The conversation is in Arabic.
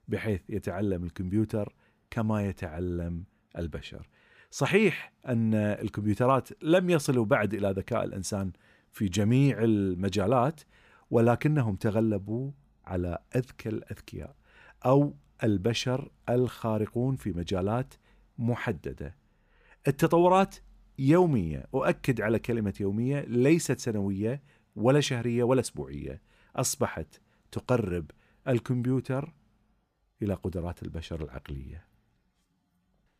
بحيث يتعلم الكمبيوتر كما يتعلم البشر صحيح ان الكمبيوترات لم يصلوا بعد الى ذكاء الانسان في جميع المجالات ولكنهم تغلبوا على اذكى الاذكياء او البشر الخارقون في مجالات محدده التطورات يوميه اؤكد على كلمه يوميه ليست سنويه ولا شهريه ولا اسبوعيه اصبحت تقرب الكمبيوتر الى قدرات البشر العقليه